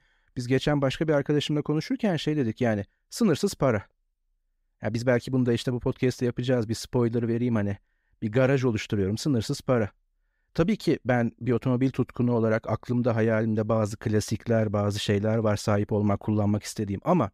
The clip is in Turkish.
biz geçen başka bir arkadaşımla konuşurken şey dedik, yani sınırsız para. Ya biz belki bunu da işte bu podcast'te yapacağız. Bir spoiler vereyim hani bir garaj oluşturuyorum, sınırsız para. Tabii ki ben bir otomobil tutkunu olarak aklımda, hayalimde bazı klasikler, bazı şeyler var sahip olmak, kullanmak istediğim. Ama